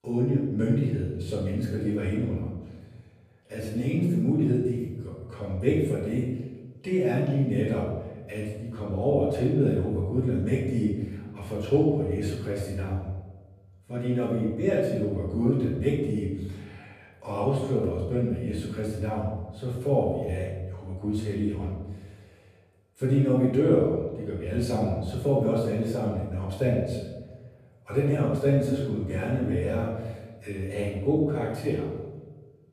onde myndighed, som mennesker de var ind under, altså den eneste mulighed, de kan komme væk fra det, det er lige netop, at de kommer over og tilbeder Jehova Gud den Almægtige og får tro på Jesu Kristi navn. Fordi når vi beder til Jehova Gud den Almægtige og afslutter vores bøn med Jesu Kristi navn, så får vi af for Guds hellige ånd? Fordi når vi dør, det gør vi alle sammen, så får vi også alle sammen en opstandelse. Og den her opstandelse skulle jo gerne være øh, af en god karakter.